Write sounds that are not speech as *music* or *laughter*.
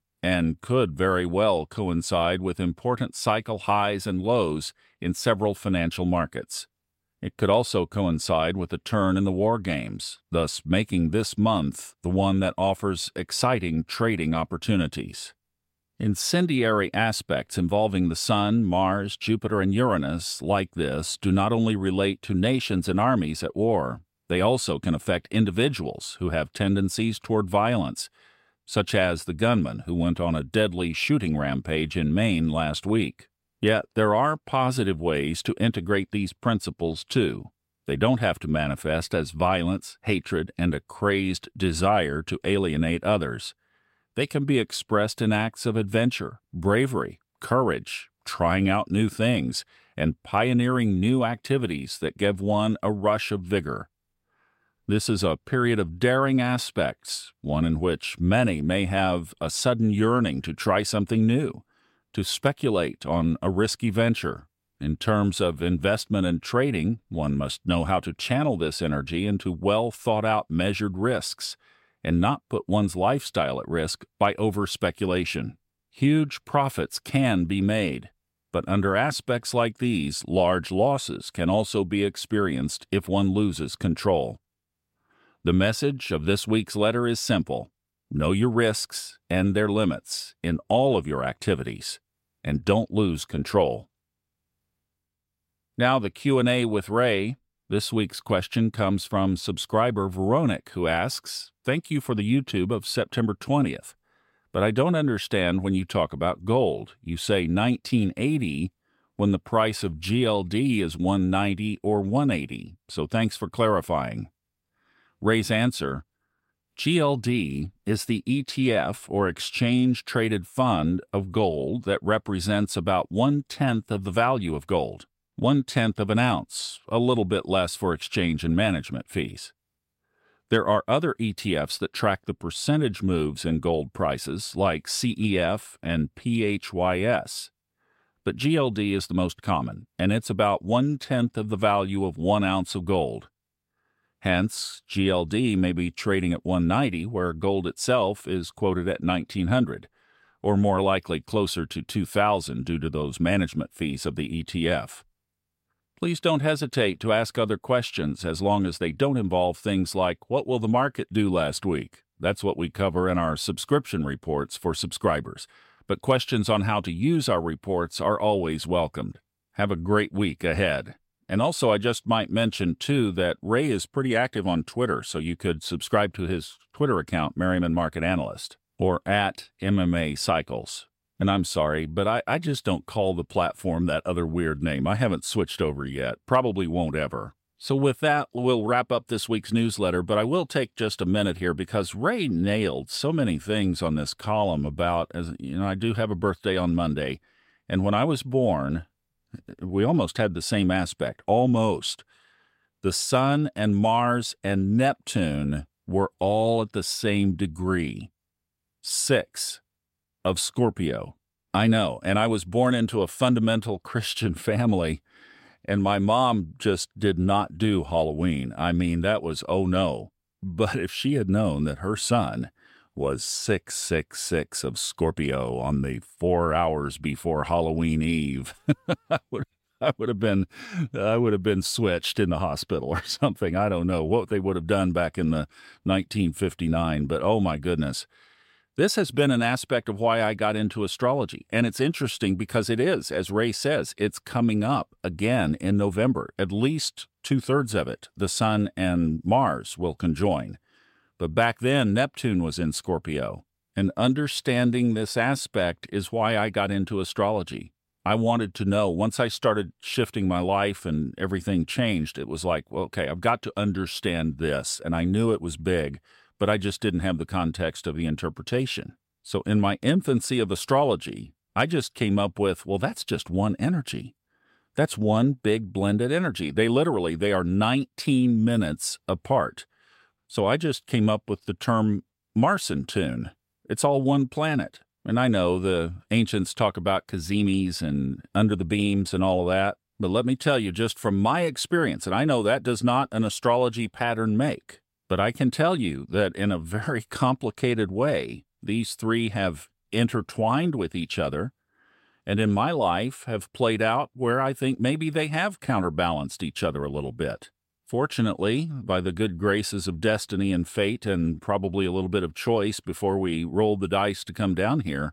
and could very well coincide with important cycle highs and lows in several financial markets. It could also coincide with a turn in the war games, thus making this month the one that offers exciting trading opportunities. Incendiary aspects involving the sun, Mars, Jupiter, and Uranus like this do not only relate to nations and armies at war. They also can affect individuals who have tendencies toward violence, such as the gunman who went on a deadly shooting rampage in Maine last week. Yet there are positive ways to integrate these principles too. They don't have to manifest as violence, hatred, and a crazed desire to alienate others. They can be expressed in acts of adventure, bravery, courage, trying out new things, and pioneering new activities that give one a rush of vigor. This is a period of daring aspects, one in which many may have a sudden yearning to try something new. To speculate on a risky venture in terms of investment and trading, one must know how to channel this energy into well thought out measured risks and not put one's lifestyle at risk by over speculation. Huge profits can be made, but under aspects like these, large losses can also be experienced if one loses control. The message of this week's letter is simple know your risks and their limits in all of your activities and don't lose control now the q&a with ray this week's question comes from subscriber veronic who asks thank you for the youtube of september 20th but i don't understand when you talk about gold you say 1980 when the price of gld is 190 or 180 so thanks for clarifying ray's answer GLD is the ETF or exchange traded fund of gold that represents about one tenth of the value of gold, one tenth of an ounce, a little bit less for exchange and management fees. There are other ETFs that track the percentage moves in gold prices like CEF and PHYS, but GLD is the most common and it's about one tenth of the value of one ounce of gold. Hence, GLD may be trading at 190 where gold itself is quoted at 1900, or more likely closer to 2000 due to those management fees of the ETF. Please don't hesitate to ask other questions as long as they don't involve things like, what will the market do last week? That's what we cover in our subscription reports for subscribers. But questions on how to use our reports are always welcomed. Have a great week ahead. And also I just might mention, too, that Ray is pretty active on Twitter, so you could subscribe to his Twitter account, Merriman Market Analyst, or at MMA Cycles. And I'm sorry, but I, I just don't call the platform that other weird name. I haven't switched over yet, probably won't ever. So with that, we'll wrap up this week's newsletter, but I will take just a minute here because Ray nailed so many things on this column about, as you know, I do have a birthday on Monday. and when I was born, we almost had the same aspect. Almost. The sun and Mars and Neptune were all at the same degree. Six of Scorpio. I know. And I was born into a fundamental Christian family. And my mom just did not do Halloween. I mean, that was, oh no. But if she had known that her son. Was 666 of Scorpio on the four hours before Halloween Eve. *laughs* I, would, I would have been, I would have been switched in the hospital or something. I don't know what they would have done back in the 1959, but oh my goodness. This has been an aspect of why I got into astrology. And it's interesting because it is, as Ray says, it's coming up again in November. At least two thirds of it, the sun and Mars will conjoin. But back then, Neptune was in Scorpio and understanding this aspect is why I got into astrology. I wanted to know once I started shifting my life and everything changed, it was like, well, okay, I've got to understand this. And I knew it was big, but I just didn't have the context of the interpretation. So in my infancy of astrology, I just came up with, well, that's just one energy. That's one big blended energy. They literally, they are 19 minutes apart. So I just came up with the term Marcin tune. It's all one planet. And I know the ancients talk about Kazimis and under the beams and all of that. But let me tell you, just from my experience, and I know that does not an astrology pattern make, but I can tell you that in a very complicated way, these three have intertwined with each other and in my life have played out where I think maybe they have counterbalanced each other a little bit. Fortunately, by the good graces of destiny and fate, and probably a little bit of choice before we rolled the dice to come down here,